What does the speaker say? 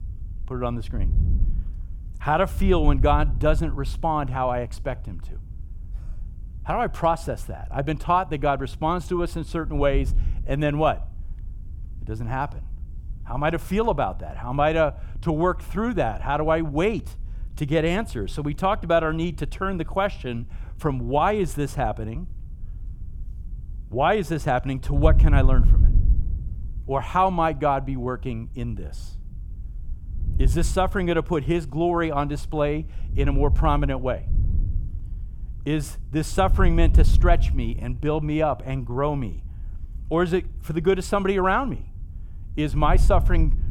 put it on the screen. How to feel when God doesn't respond how I expect Him to. How do I process that? I've been taught that God responds to us in certain ways, and then what? It doesn't happen. How am I to feel about that? How am I to, to work through that? How do I wait to get answers? So we talked about our need to turn the question. From why is this happening? Why is this happening to what can I learn from it? Or how might God be working in this? Is this suffering gonna put His glory on display in a more prominent way? Is this suffering meant to stretch me and build me up and grow me? Or is it for the good of somebody around me? Is my suffering